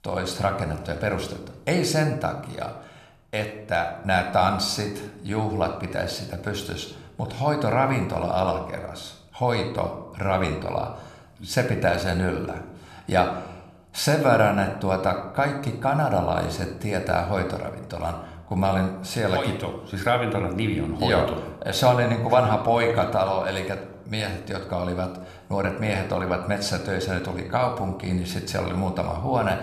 rakennettu ja perustettu. Ei sen takia, että nämä tanssit, juhlat pitäisi sitä pystys, mutta hoito ravintola alakerras, hoito ravintola. Se pitää sen yllä. Ja sen verran, että tuota, kaikki kanadalaiset tietää hoitoravintolan, kun mä olin sielläkin. Hoito, siis ravintolan nimi on hoito. Joo. Se oli niin kuin vanha poikatalo, eli miehet, jotka olivat, nuoret miehet olivat metsätöissä, ja ne tuli kaupunkiin niin sitten siellä oli muutama huone,